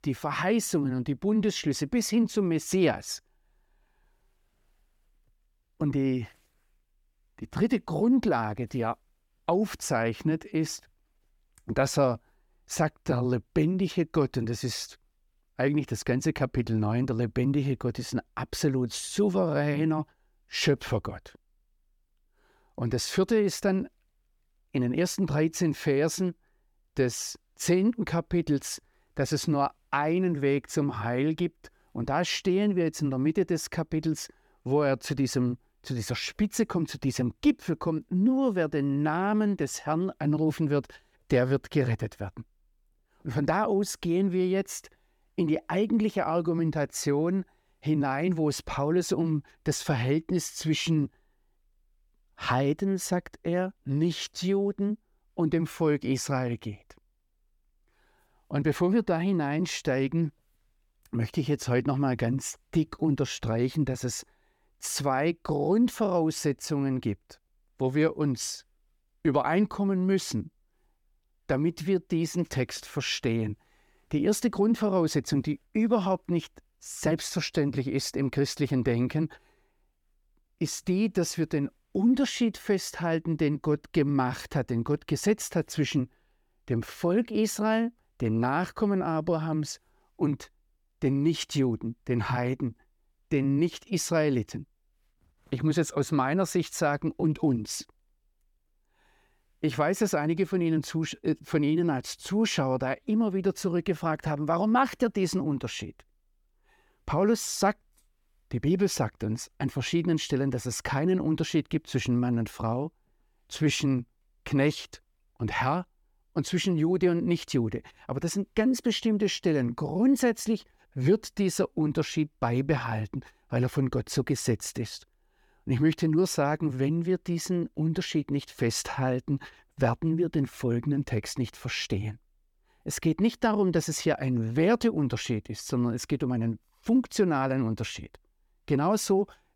die Verheißungen und die Bundesschlüsse bis hin zum Messias. Und die, die dritte Grundlage, die er aufzeichnet, ist, dass er sagt, der lebendige Gott, und das ist eigentlich das ganze Kapitel 9, der lebendige Gott ist ein absolut souveräner Schöpfergott. Und das vierte ist dann in den ersten 13 Versen des zehnten Kapitels, dass es nur einen Weg zum Heil gibt. Und da stehen wir jetzt in der Mitte des Kapitels, wo er zu, diesem, zu dieser Spitze kommt, zu diesem Gipfel kommt, nur wer den Namen des Herrn anrufen wird. Der wird gerettet werden. Und von da aus gehen wir jetzt in die eigentliche Argumentation hinein, wo es Paulus um das Verhältnis zwischen Heiden, sagt er, Nichtjuden und dem Volk Israel geht. Und bevor wir da hineinsteigen, möchte ich jetzt heute noch mal ganz dick unterstreichen, dass es zwei Grundvoraussetzungen gibt, wo wir uns übereinkommen müssen damit wir diesen Text verstehen. Die erste Grundvoraussetzung, die überhaupt nicht selbstverständlich ist im christlichen Denken, ist die, dass wir den Unterschied festhalten, den Gott gemacht hat, den Gott gesetzt hat zwischen dem Volk Israel, den Nachkommen Abrahams und den Nichtjuden, den Heiden, den Nicht-Israeliten. Ich muss es aus meiner Sicht sagen und uns. Ich weiß, dass einige von Ihnen, von Ihnen als Zuschauer da immer wieder zurückgefragt haben, warum macht er diesen Unterschied? Paulus sagt, die Bibel sagt uns an verschiedenen Stellen, dass es keinen Unterschied gibt zwischen Mann und Frau, zwischen Knecht und Herr und zwischen Jude und Nichtjude. Aber das sind ganz bestimmte Stellen. Grundsätzlich wird dieser Unterschied beibehalten, weil er von Gott so gesetzt ist. Und ich möchte nur sagen, wenn wir diesen Unterschied nicht festhalten, werden wir den folgenden Text nicht verstehen. Es geht nicht darum, dass es hier ein Werteunterschied ist, sondern es geht um einen funktionalen Unterschied. Genauso